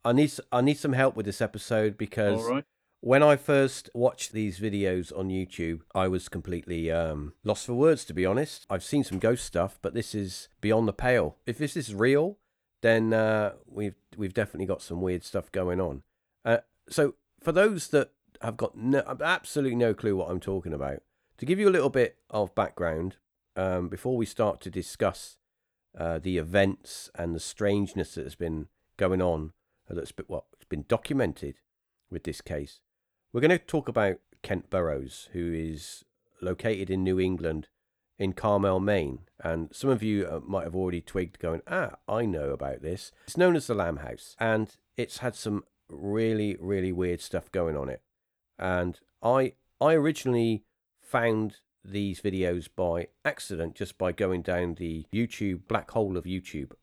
I need I need some help with this episode because All right. when I first watched these videos on YouTube, I was completely um, lost for words. To be honest, I've seen some ghost stuff, but this is beyond the pale. If this is real, then uh, we've we've definitely got some weird stuff going on. Uh, so, for those that have got no, absolutely no clue what I'm talking about, to give you a little bit of background um, before we start to discuss uh, the events and the strangeness that has been going on that's been, well, it's been documented with this case. We're going to talk about Kent Burroughs, who is located in New England in Carmel, Maine. And some of you might have already twigged going, ah, I know about this. It's known as the Lamb House, and it's had some really, really weird stuff going on it. And I, I originally found these videos by accident, just by going down the YouTube, black hole of YouTube,